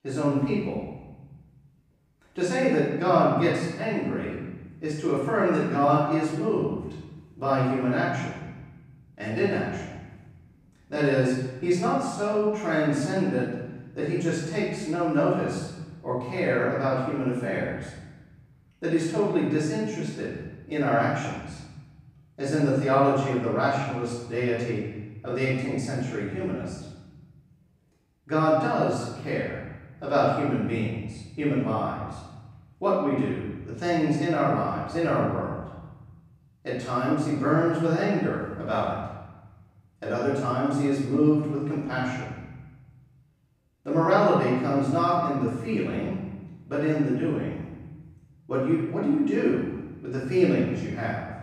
his own people. To say that God gets angry is to affirm that God is moved by human action and inaction. That is, he's not so transcendent that he just takes no notice or care about human affairs, that he's totally disinterested in our actions, as in the theology of the rationalist deity of the 18th century humanists. God does care about human beings, human lives, what we do, the things in our lives, in our world. At times, He burns with anger about it. At other times, He is moved with compassion. The morality comes not in the feeling, but in the doing. What do you, what do, you do with the feelings you have,